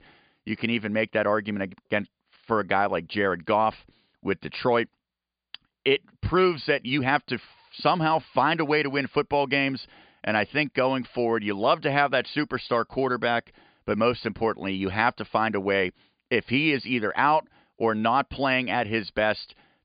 you can even make that argument again for a guy like Jared Goff with Detroit. It proves that you have to f- Somehow, find a way to win football games. And I think going forward, you love to have that superstar quarterback. But most importantly, you have to find a way if he is either out or not playing at his best